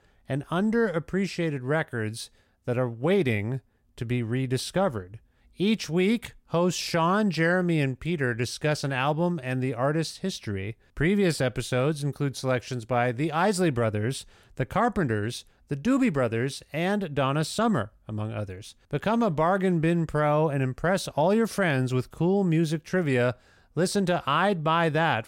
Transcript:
and underappreciated records that are waiting to be rediscovered. Each week, hosts Sean, Jeremy, and Peter discuss an album and the artist's history. Previous episodes include selections by the Isley Brothers, the Carpenters, the Doobie Brothers, and Donna Summer, among others. Become a bargain bin pro and impress all your friends with cool music trivia. Listen to I'd Buy That